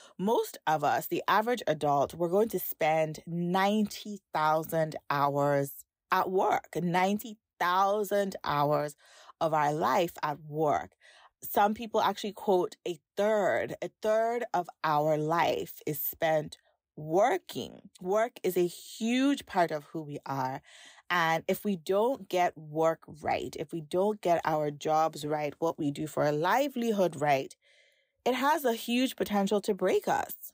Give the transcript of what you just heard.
most of us, the average adult, we're going to spend 90,000 hours at work, 90,000 hours of our life at work. Some people actually quote a third, a third of our life is spent Working. Work is a huge part of who we are. And if we don't get work right, if we don't get our jobs right, what we do for a livelihood right, it has a huge potential to break us.